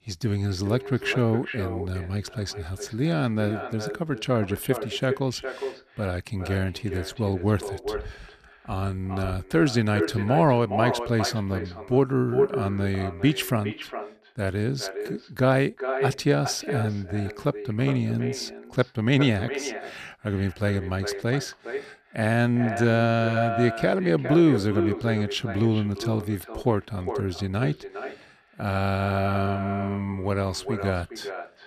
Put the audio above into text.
he's doing his electric show in uh, Mike's place in Helsalia, and the, there's a cover charge of 50 shekels, but I can guarantee that it's well worth it on uh, thursday night tomorrow at mike's place on the border on the beachfront that is guy atias and the kleptomanians kleptomaniacs are going to be playing at mike's place and uh, the academy of blues are going to be playing at Shabloul in the tel aviv port on thursday night um, what else we got